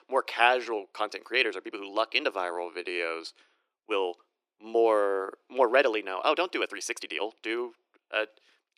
more casual content creators or people who luck into viral videos will more more readily know, "Oh, don't do a 360 deal. Do a uh,